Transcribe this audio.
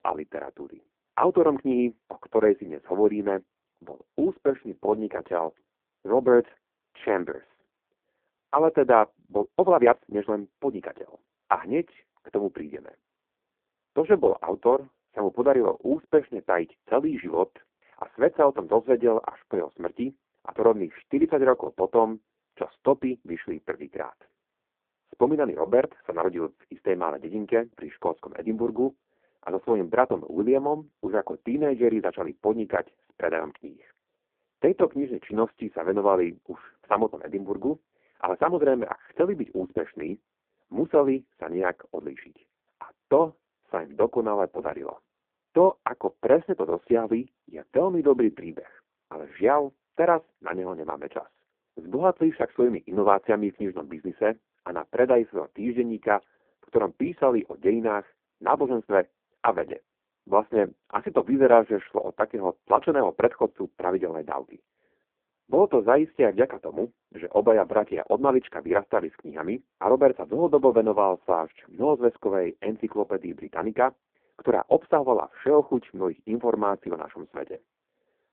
a literatúry. Autorom knihy, o ktorej si dnes hovoríme, bol úspešný podnikateľ Robert Chambers. Ale teda bol oveľa viac než len podnikateľ. A hneď k tomu prídeme. To, že bol autor, sa mu podarilo úspešne tajiť celý život a svet sa o tom dozvedel až po jeho smrti, a to rovných 40 rokov potom, čo stopy vyšli prvýkrát. Spomínaný Robert sa narodil v istej malej dedinke pri škótskom Edimburgu a so svojím bratom Williamom už ako tínejdžeri začali podnikať s predajom kníh. Tejto knižnej činnosti sa venovali už v samotnom Edimburgu, ale samozrejme, ak chceli byť úspešní, museli sa nejak odlíšiť. A to sa im dokonale podarilo. To, ako presne to dosiahli, je veľmi dobrý príbeh, ale žiaľ, Teraz na neho nemáme čas. Zbohatli však svojimi inováciami v knižnom biznise a na predaj svojho týždenníka, v ktorom písali o dejinách, náboženstve a vede. Vlastne, asi to vyzerá, že šlo o takého tlačeného predchodcu pravidelnej dávky. Bolo to zaiste aj vďaka tomu, že obaja bratia od malička vyrastali s knihami a Robert sa dlhodobo venoval zvlášť mnohozveskovej encyklopédii Britannica, ktorá obsahovala všeochuť mnohých informácií o našom svete.